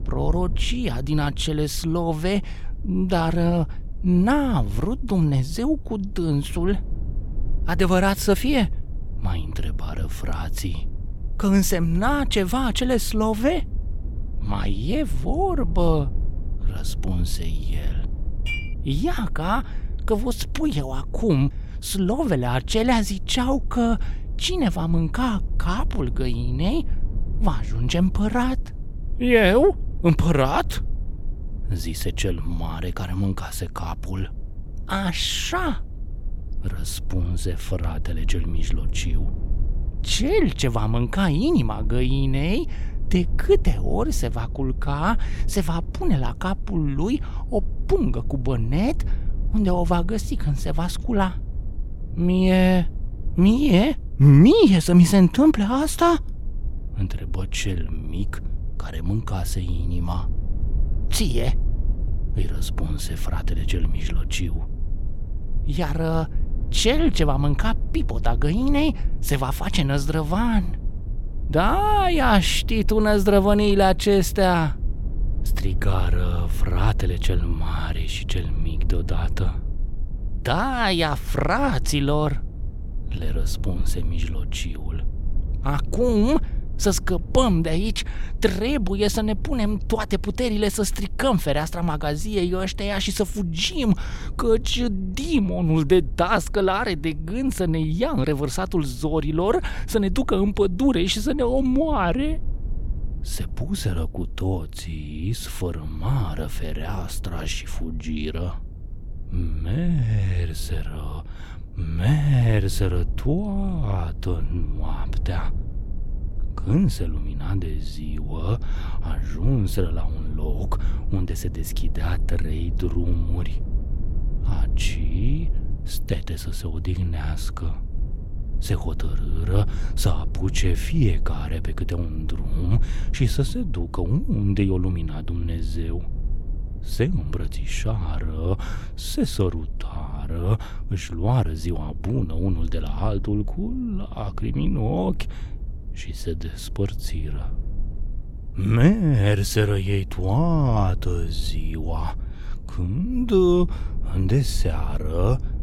prorocia din acele slove, dar n-a vrut Dumnezeu cu dânsul. Adevărat să fie? Mai întrebară frații. Că însemna ceva acele slove? Mai e vorbă, răspunse el. Ia că vă spun eu acum, slovele acelea ziceau că cine va mânca capul găinei va ajunge împărat. Eu? Împărat? zise cel mare care mâncase capul. Așa, răspunze fratele cel mijlociu. Cel ce va mânca inima găinei, de câte ori se va culca, se va pune la capul lui o pungă cu bănet unde o va găsi când se va scula? Mie, mie, mie să mi se întâmple asta? Întrebă cel mic care mâncase inima. Ție, îi răspunse fratele cel mijlociu. Iar cel ce va mânca pipota găinei se va face năzdrăvan. Da, i ști știut năzdrăvăniile acestea, strigară fratele cel mare și cel mic deodată. Da, ia fraților, le răspunse mijlociul. Acum să scăpăm de aici, trebuie să ne punem toate puterile să stricăm fereastra magaziei ăștia și să fugim, căci demonul de dascăl are de gând să ne ia în revărsatul zorilor, să ne ducă în pădure și să ne omoare. Se puseră cu toții, sfârmară fereastra și fugiră, merseră, merseră toată noaptea. Când se lumina de ziua, ajunseră la un loc unde se deschidea trei drumuri, aci stete să se odihnească se hotărâră să apuce fiecare pe câte un drum și să se ducă unde i-o lumina Dumnezeu. Se îmbrățișară, se sărutară, își luară ziua bună unul de la altul cu lacrimi în ochi și se despărțiră. Merseră ei toată ziua, când, de seară,